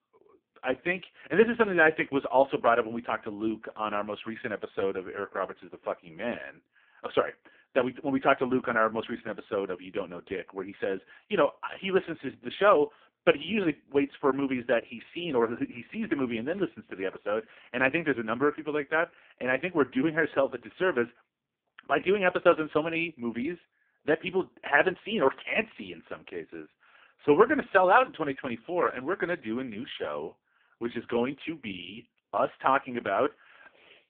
I think, and this is something that I think was also brought up when we talked to Luke on our most recent episode of Eric Roberts is the fucking man. Oh, sorry. That we, when we talked to Luke on our most recent episode of You Don't Know Dick, where he says, you know, he listens to the show, but he usually waits for movies that he's seen or he sees the movie and then listens to the episode and i think there's a number of people like that and i think we're doing ourselves a disservice by doing episodes on so many movies that people haven't seen or can't see in some cases so we're going to sell out in 2024 and we're going to do a new show which is going to be us talking about